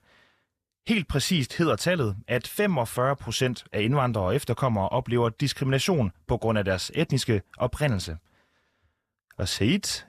Helt præcist hedder tallet, at 45% procent af indvandrere og efterkommere oplever diskrimination på grund af deres etniske oprindelse i